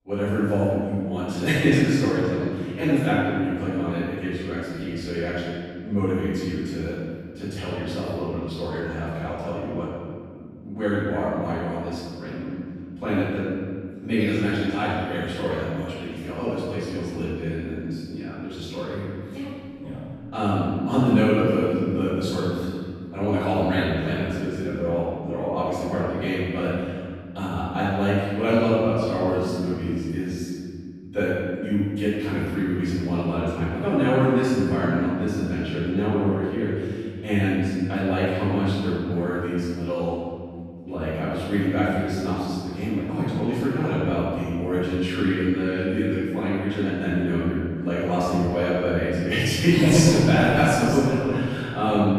whatever involvement you want into the storytelling and the fact that when you click on it it gives you xp so it actually motivates you to to Tell yourself a little bit of the story, or to have Cal tell you what where you are and why you 're on this random planet that maybe doesn 't actually tie to the greater story that much, but you feel, oh, this place feels lived in, and yeah there 's a story here, yeah yeah, um, on the note of those the the sort of i don 't want to call them random planets because you know they're all they 're all obviously part of the game, but uh, I like what I love about Star Wars movies is that you get kind of three movies in one a lot of time, like oh now we 're in this environment on this adventure, and then now we 're over here. And I like how much there were these little like I was reading back through the synopsis of the game, like, oh, I totally forgot about the origin tree and the, you know, the flying creature, and then you know, you're lego losting your way up a ATH It's a badass God, that's moment. So cool. Um